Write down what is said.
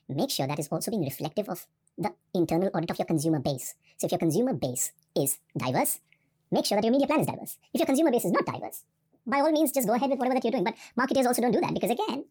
make sure that is also being reflective of the internal audit of your consumer base. so if your consumer base is diverse, make sure that your media plan is diverse. if your consumer base is not diverse, by all means, just go ahead with whatever that you're doing. but marketers also don't do that because, again,